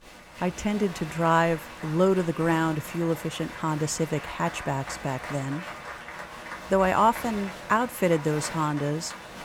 I tended to drive low to the ground, fuel efficient Honda Civic hatchbacks back then, though I often outfitted those Hondas.